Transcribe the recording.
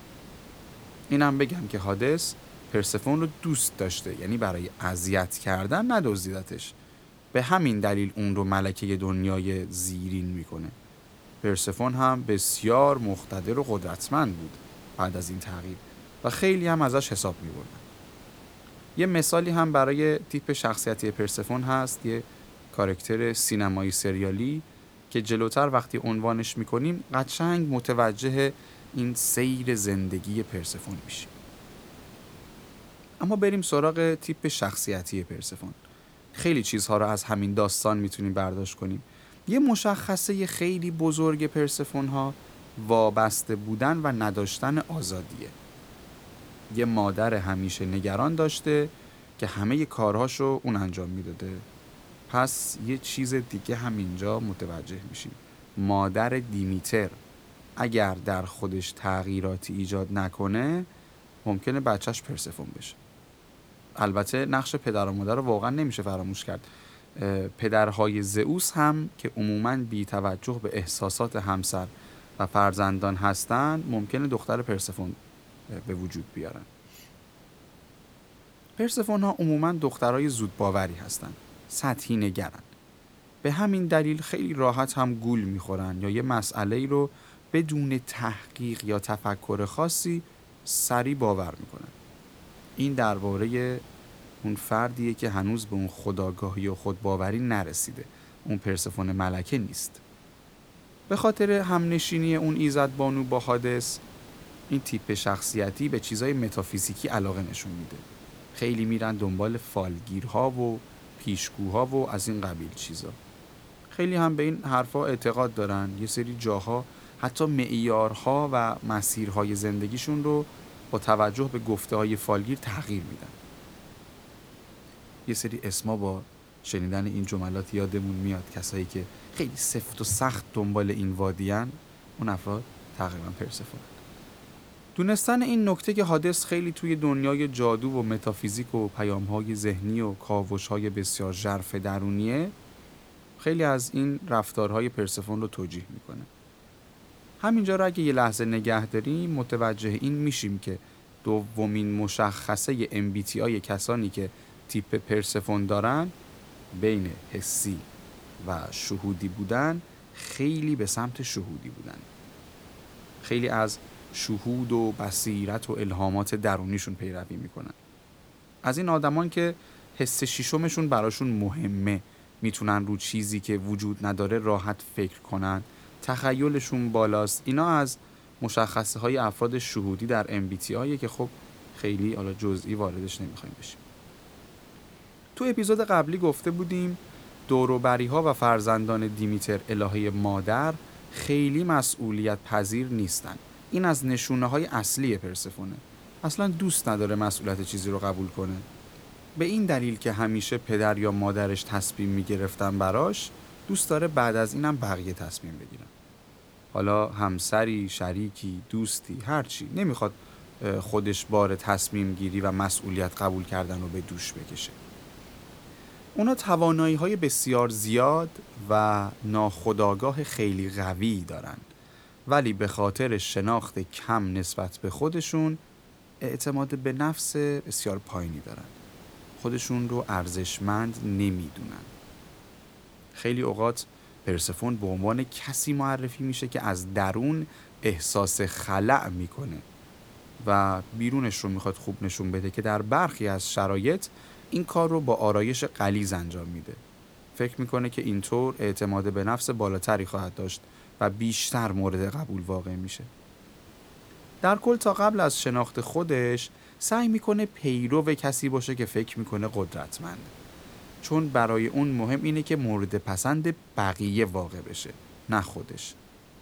اینم بگم که حادث پرسفون رو دوست داشته یعنی برای اذیت کردن ندوزیدتش به همین دلیل اون رو ملکه دنیای زیرین میکنه پرسفون هم بسیار مختدر و قدرتمند بود بعد از این تغییر و خیلی هم ازش حساب می بردن. یه مثالی هم برای تیپ شخصیتی پرسفون هست یه کارکتر سینمایی سریالی که جلوتر وقتی عنوانش می کنیم قچنگ متوجه این سیر زندگی پرسفون میشیم. اما بریم سراغ تیپ شخصیتی پرسفون. خیلی چیزها رو از همین داستان میتونیم برداشت کنیم. یه مشخصه خیلی بزرگ پرسفون ها وابسته بودن و نداشتن آزادیه. یه مادر همیشه نگران داشته که همه یه کارهاشو اون انجام میداده. پس یه چیز دیگه همینجا متوجه میشیم. مادر دیمیتر اگر در خودش تغییراتی ایجاد نکنه ممکنه بچهش پرسفون بشه البته نقش پدر و مادر رو واقعا نمیشه فراموش کرد پدرهای زئوس هم که عموما بی توجه به احساسات همسر و فرزندان هستند ممکن دختر پرسفون به وجود بیارن پرسفون ها عموما دخترای زودباوری هستند سطحی نگرن به همین دلیل خیلی راحت هم گول میخورن یا یه مسئله رو بدون تحقیق یا تفکر خاصی سریع باور میکنن این درباره اون فردیه که هنوز به اون خداگاهی و خودباوری نرسیده اون پرسفون ملکه نیست به خاطر همنشینی اون ایزد بانو با حادث این تیپ شخصیتی به چیزای متافیزیکی علاقه نشون میده خیلی میرن دنبال فالگیرها و پیشگوها و از این قبیل چیزا خیلی هم به این حرفا اعتقاد دارن یه سری جاها حتی معیارها و مسیرهای زندگیشون رو با توجه به گفته های فالگیر تغییر میدن یه سری اسما با شنیدن این جملات یادمون میاد کسایی که خیلی سفت و سخت دنبال این وادیان اون افراد تقریبا پرسفونن دونستن این نکته که حادث خیلی توی دنیای جادو و متافیزیک و پیامهای ذهنی و کاوش های بسیار جرف درونیه خیلی از این رفتارهای پرسفون رو توجیه میکنه. همینجا رو اگه یه لحظه نگه داریم متوجه این میشیم که دومین مشخصه ی MBTI کسانی که تیپ پرسفون دارن بین حسی و شهودی بودن خیلی به سمت شهودی بودن. خیلی از شهود و بصیرت و الهامات درونیشون پیروی میکنن. از این آدمان که حس شیشمشون براشون مهمه میتونن رو چیزی که وجود نداره راحت فکر کنن تخیلشون بالاست اینا از مشخصه های افراد شهودی در MBTI که خب خیلی حالا جزئی واردش نمیخوایم بشیم تو اپیزود قبلی گفته بودیم دوروبری ها و فرزندان دیمیتر الهه مادر خیلی مسئولیت پذیر نیستن این از نشونه های اصلی پرسفونه اصلا دوست نداره مسئولیت چیزی رو قبول کنه به این دلیل که همیشه پدر یا مادرش تصمیم میگرفتن براش دوست داره بعد از اینم بقیه تصمیم بگیرن حالا همسری، شریکی، دوستی، هرچی نمیخواد خودش بار تصمیم گیری و مسئولیت قبول کردن رو به دوش بکشه اونا توانایی های بسیار زیاد و ناخداگاه خیلی قوی دارن ولی به خاطر شناخت کم نسبت به خودشون اعتماد به نفس بسیار پایینی دارند. خودشون رو ارزشمند نمیدونن. خیلی اوقات پرسفون به عنوان کسی معرفی میشه که از درون احساس خلع میکنه و بیرونش رو میخواد خوب نشون بده که در برخی از شرایط این کار رو با آرایش قلیز انجام میده. فکر میکنه که اینطور اعتماد به نفس بالاتری خواهد داشت و بیشتر مورد قبول واقع میشه. در کل تا قبل از شناخت خودش سعی میکنه پیرو و کسی باشه که فکر میکنه قدرتمنده. چون برای اون مهم اینه که مورد پسند بقیه واقع بشه نه خودش